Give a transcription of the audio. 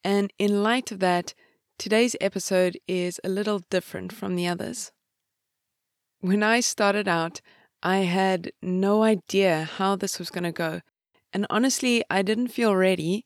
And in light of that, today's episode is a little different from the others. When I started out, I had no idea how this was going to go. And honestly, I didn't feel ready,